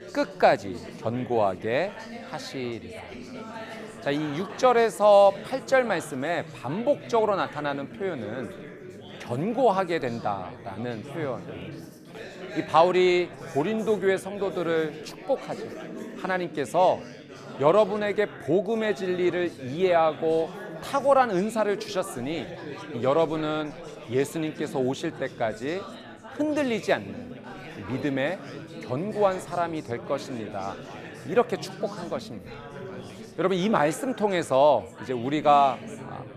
끝까지 견고하게 하시리라. 자, 이 6절에서 8절 말씀에 반복적으로 나타나는 표현은 견고하게 된다라는 표현입니다. 이 바울이 고린도교의 성도들을 축복하죠. 하나님께서 여러분에게 복음의 진리를 이해하고 탁월한 은사를 주셨으니 여러분은 예수님께서 오실 때까지 흔들리지 않는 믿음의 견고한 사람이 될 것입니다. 이렇게 축복한 것입니다. 여러분 이 말씀 통해서 이제 우리가